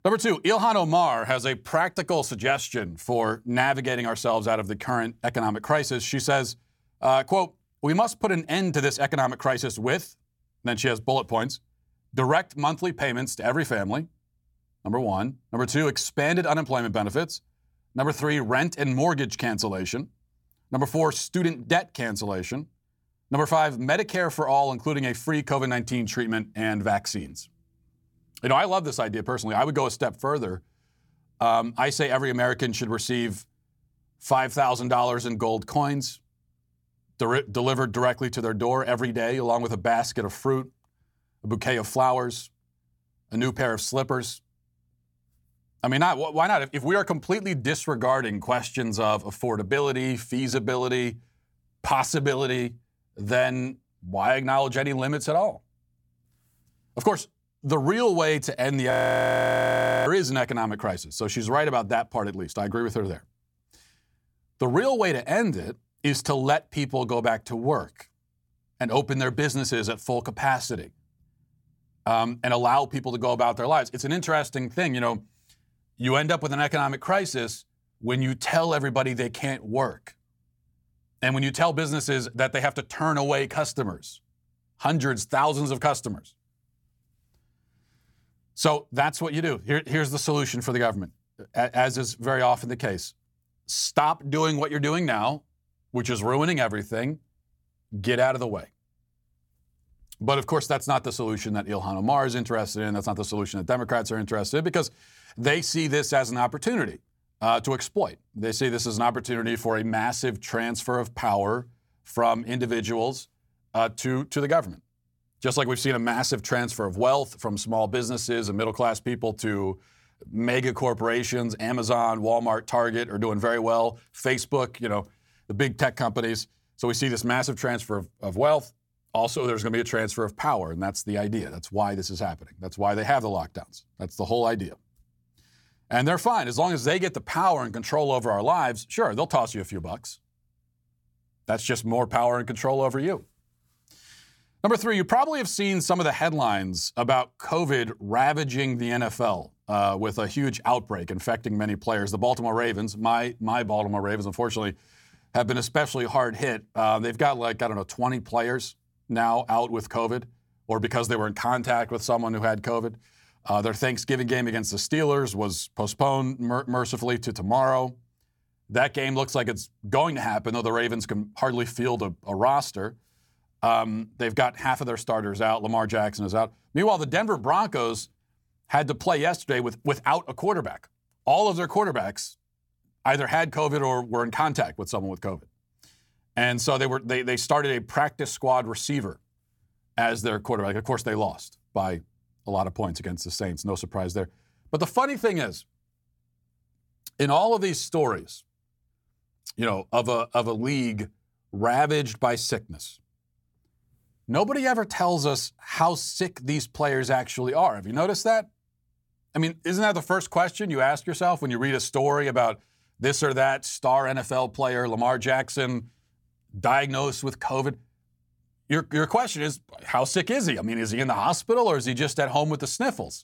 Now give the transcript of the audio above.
Number two, Ilhan Omar has a practical suggestion for navigating ourselves out of the current economic crisis. She says, uh, "quote We must put an end to this economic crisis with." Then she has bullet points. Direct monthly payments to every family, number one. Number two, expanded unemployment benefits. Number three, rent and mortgage cancellation. Number four, student debt cancellation. Number five, Medicare for all, including a free COVID 19 treatment and vaccines. You know, I love this idea personally. I would go a step further. Um, I say every American should receive $5,000 in gold coins. De- delivered directly to their door every day, along with a basket of fruit, a bouquet of flowers, a new pair of slippers. I mean, not, why not? If we are completely disregarding questions of affordability, feasibility, possibility, then why acknowledge any limits at all? Of course, the real way to end the there is an economic crisis, so she's right about that part at least. I agree with her there. The real way to end it is to let people go back to work and open their businesses at full capacity um, and allow people to go about their lives. it's an interesting thing. you know, you end up with an economic crisis when you tell everybody they can't work. and when you tell businesses that they have to turn away customers, hundreds, thousands of customers. so that's what you do. Here, here's the solution for the government, as is very often the case. stop doing what you're doing now. Which is ruining everything, get out of the way. But of course, that's not the solution that Ilhan Omar is interested in. That's not the solution that Democrats are interested in because they see this as an opportunity uh, to exploit. They see this as an opportunity for a massive transfer of power from individuals uh, to, to the government. Just like we've seen a massive transfer of wealth from small businesses and middle class people to mega corporations, Amazon, Walmart, Target are doing very well, Facebook, you know. The big tech companies. So, we see this massive transfer of, of wealth. Also, there's going to be a transfer of power. And that's the idea. That's why this is happening. That's why they have the lockdowns. That's the whole idea. And they're fine. As long as they get the power and control over our lives, sure, they'll toss you a few bucks. That's just more power and control over you. Number three, you probably have seen some of the headlines about COVID ravaging the NFL uh, with a huge outbreak infecting many players. The Baltimore Ravens, my, my Baltimore Ravens, unfortunately, have been especially hard hit. Uh, they've got like I don't know 20 players now out with COVID or because they were in contact with someone who had COVID. Uh, their Thanksgiving game against the Steelers was postponed mer- mercifully to tomorrow. That game looks like it's going to happen, though the Ravens can hardly field a, a roster. Um, they've got half of their starters out. Lamar Jackson is out. Meanwhile, the Denver Broncos had to play yesterday with without a quarterback. All of their quarterbacks. Either had COVID or were in contact with someone with COVID. And so they, were, they, they started a practice squad receiver as their quarterback. Of course, they lost by a lot of points against the Saints, no surprise there. But the funny thing is, in all of these stories, you know, of a of a league ravaged by sickness, nobody ever tells us how sick these players actually are. Have you noticed that? I mean, isn't that the first question you ask yourself when you read a story about. This or that star NFL player Lamar Jackson diagnosed with COVID. Your, your question is: how sick is he? I mean, is he in the hospital or is he just at home with the sniffles?